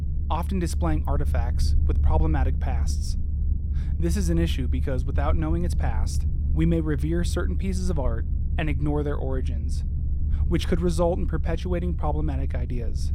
often displaying artifacts with problematic pasts. This is an issue because without knowing its past, we may revere certain pieces of art and ignore their origins, which could result in perpetuating problematic ideas.